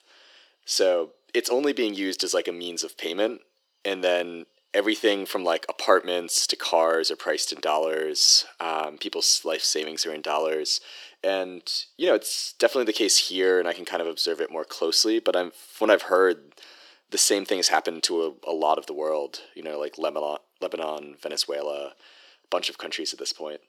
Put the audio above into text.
So it's only being used as like a means of payment, and then everything from like apartments to cars are priced in dollars. Um, people's life savings are in dollars. And you know it's definitely the case here, and I can kind of observe it more closely. But am when I've heard, the same thing has happened to a, a lot of the world. You know, like Lebanon, Venezuela, a bunch of countries at this point.